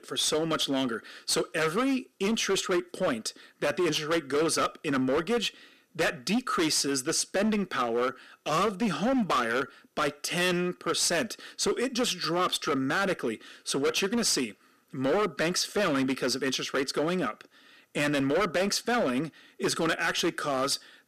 for so much longer. So, every interest rate point that the interest rate goes up in a mortgage, that decreases the spending power of the home buyer by 10%. So, it just drops dramatically. So, what you're going to see more banks failing because of interest rates going up. And then more banks failing is going to actually cause